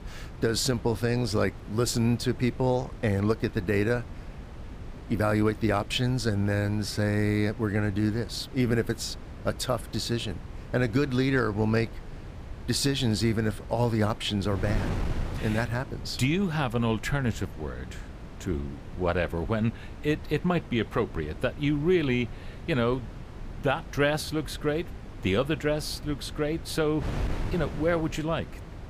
does simple things like listen to people and look at the data, evaluate the options, and then say, We're going to do this, even if it's a tough decision. And a good leader will make decisions even if all the options are bad. And that happens. Do you have an alternative word? to whatever when it, it might be appropriate that you really you know that dress looks great the other dress looks great so you know where would you like